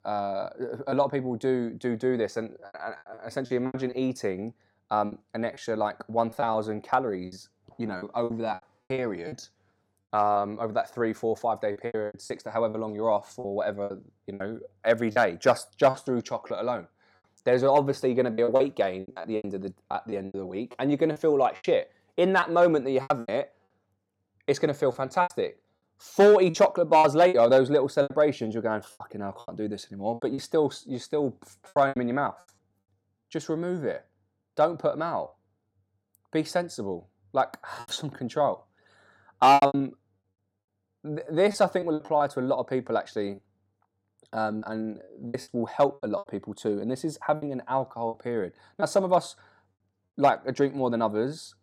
uh, a lot of people do do, do this and, and essentially imagine eating um, an extra like 1000 calories you know over that period um, over that three four five day period six to however long you're off or whatever you know every day just just through chocolate alone there's obviously gonna be a weight gain at the end of the at the end of the week, and you're gonna feel like shit. In that moment that you're having it, it's gonna feel fantastic. 40 chocolate bars later, those little celebrations, you're going, fucking hell, I can't do this anymore. But you're still you still throwing them in your mouth. Just remove it. Don't put them out. Be sensible. Like have some control. Um, th- this I think will apply to a lot of people actually. Um, and this will help a lot of people too. And this is having an alcohol period. Now some of us like a drink more than others,